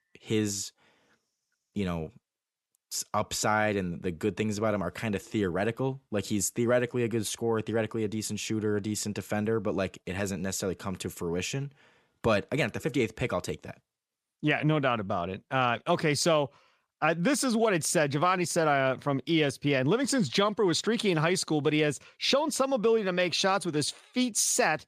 his, you know, upside and the good things about him are kind of theoretical. Like he's theoretically a good scorer, theoretically a decent shooter, a decent defender, but like it hasn't necessarily come to fruition. But again, at the 58th pick, I'll take that. Yeah, no doubt about it. Uh, okay, so. Uh, this is what it said. Giovanni said uh, from ESPN: Livingston's jumper was streaky in high school, but he has shown some ability to make shots with his feet set